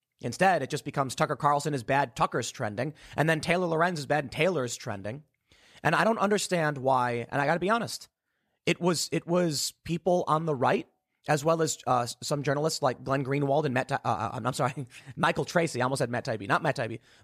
Instead, it just becomes Tucker Carlson is bad. Tucker's trending, and then Taylor Lorenz is bad, and Taylor's trending. And I don't understand why. And I got to be honest, it was it was people on the right, as well as uh, some journalists like Glenn Greenwald and Matt. Uh, I'm sorry, Michael Tracy. I almost said Matt Tybee, not Matt Tybee,